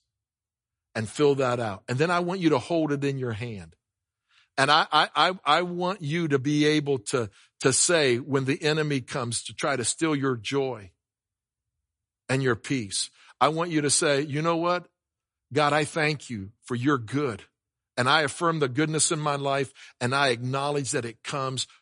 and fill that out. And then I want you to hold it in your hand and I, I, I want you to be able to, to say when the enemy comes to try to steal your joy and your peace i want you to say you know what god i thank you for your good and i affirm the goodness in my life and i acknowledge that it comes